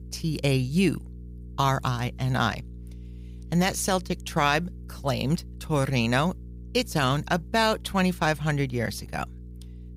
T A U R I N I. And that Celtic tribe claimed Torino. Its own about 2,500 years ago.